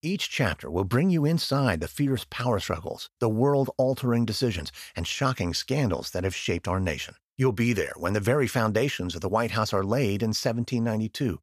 Each chapter will bring you inside the fierce power struggles, the world altering decisions, and shocking scandals that have shaped our nation. You'll be there when the very foundations of the White House are laid in 1792,